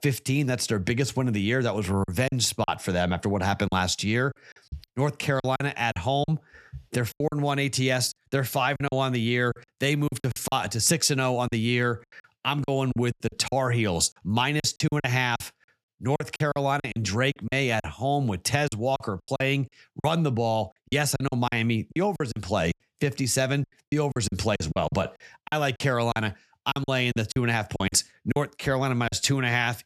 15. That's their biggest win of the year. That was a revenge spot for them after what happened last year. North Carolina at home, they're four and one ATS. They're five and zero on the year. They moved to 5, to six and zero on the year. I'm going with the Tar Heels minus two and a half. North Carolina and Drake may at home with Tez Walker playing run the ball. Yes. I know Miami, the overs in play 57, the overs in play as well, but I like Carolina. I'm laying the two and a half points, North Carolina minus two and a half,